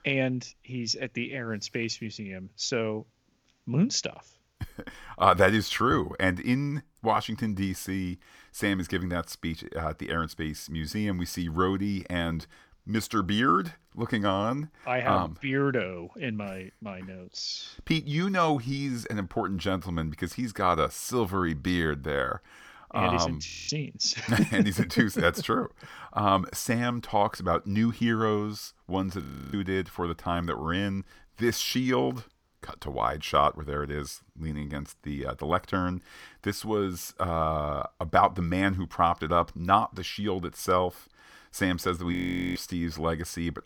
And he's at the Air and Space Museum, so. Moon stuff. Uh, that is true. And in Washington D.C., Sam is giving that speech at the Air and Space Museum. We see Rhodey and Mister Beard looking on. I have um, Beardo in my my notes. Pete, you know he's an important gentleman because he's got a silvery beard there. Um, and he's in scenes. and he's in two. That's true. Um, Sam talks about new heroes, ones that suited for the time that we're in. This shield. Cut to wide shot. Where there it is, leaning against the uh, the lectern. This was uh, about the man who propped it up, not the shield itself. Sam says that we Steve's legacy, but